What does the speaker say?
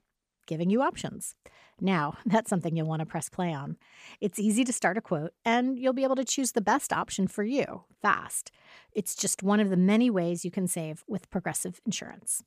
Giving you options. Now, that's something you'll want to press play on. It's easy to start a quote, and you'll be able to choose the best option for you fast. It's just one of the many ways you can save with Progressive Insurance.